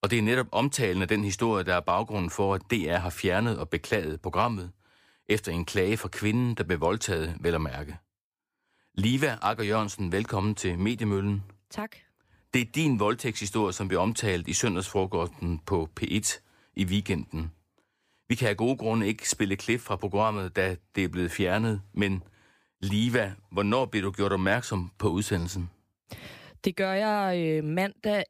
Og det er netop omtalen af den historie, der er baggrunden for, at DR har fjernet og beklaget programmet, efter en klage fra kvinden, der blev voldtaget, vel at mærke. Liva Akker Jørgensen, velkommen til Mediemøllen. Tak. Det er din voldtægtshistorie, som bliver omtalt i Søndagsfrokosten på P1 i weekenden. Vi kan af gode grunde ikke spille klip fra programmet, da det er blevet fjernet, men Liva, hvornår bliver du gjort opmærksom på udsendelsen? Det gør jeg mandag